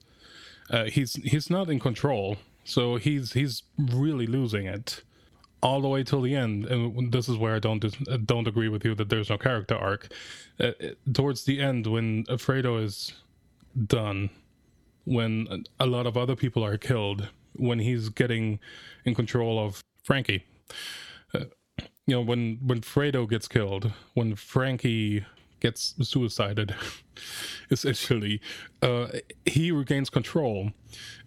Uh, he's he's not in control, so he's he's really losing it all the way till the end. And this is where I don't don't agree with you that there's no character arc uh, towards the end when Alfredo is done, when a lot of other people are killed, when he's getting in control of Frankie. You know, when when Fredo gets killed, when Frankie gets suicided, essentially, uh he regains control.